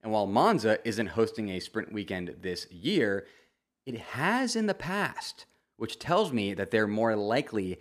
and while Monza isn't hosting a sprint weekend this year it has in the past which tells me that they're more likely